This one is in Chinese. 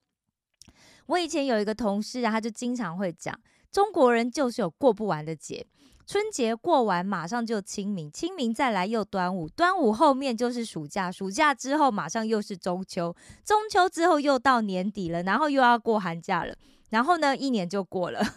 。我以前有一个同事啊，他就经常会讲，中国人就是有过不完的节，春节过完马上就清明，清明再来又端午，端午后面就是暑假，暑假之后马上又是中秋，中秋之后又到年底了，然后又要过寒假了，然后呢，一年就过了